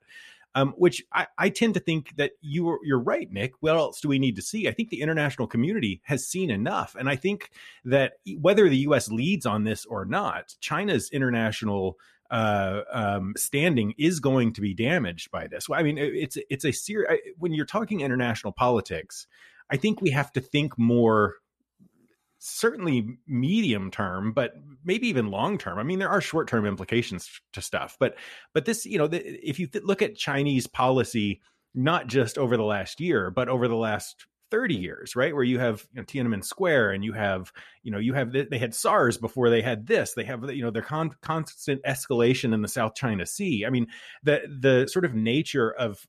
um, which I, I tend to think that you, you're right, Nick. What else do we need to see? I think the international community has seen enough. And I think that whether the US leads on this or not, China's international uh um standing is going to be damaged by this. I mean it, it's it's a serious when you're talking international politics I think we have to think more certainly medium term but maybe even long term. I mean there are short term implications to stuff but but this you know the, if you th- look at Chinese policy not just over the last year but over the last 30 years right where you have you know, tiananmen square and you have you know you have they had sars before they had this they have you know their con- constant escalation in the south china sea i mean the the sort of nature of